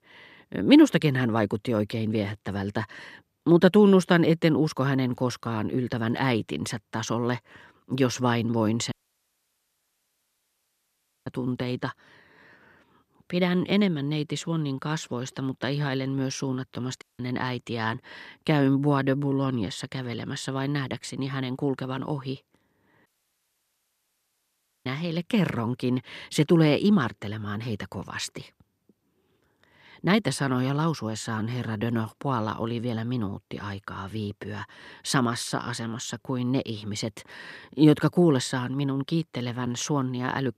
Minustakin hän vaikutti oikein viehättävältä, mutta tunnustan, etten usko hänen koskaan yltävän äitinsä tasolle, jos vain voin sen tunteita. Pidän enemmän neiti Suonnin kasvoista, mutta ihailen myös suunnattomasti hänen äitiään. Käyn Bois de kävelemässä vain nähdäkseni hänen kulkevan ohi. minä heille kerronkin. Se tulee imartelemaan heitä kovasti. Näitä sanoja lausuessaan herra puolla oli vielä minuutti aikaa viipyä samassa asemassa kuin ne ihmiset, jotka kuullessaan minun kiittelevän suonnia